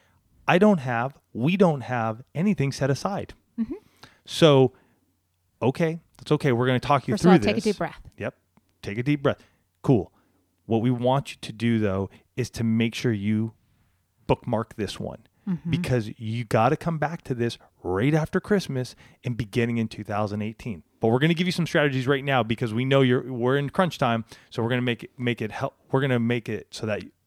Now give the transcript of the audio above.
I don't have, we don't have anything set aside. Mm-hmm. So, okay. That's okay. We're going to talk you first through I'll this. take a deep breath. Yep, take a deep breath. Cool. What we want you to do though is to make sure you bookmark this one mm-hmm. because you got to come back to this right after Christmas and beginning in two thousand eighteen. But we're going to give you some strategies right now because we know you're we're in crunch time. So we're going to make it make it help. We're going to make it so that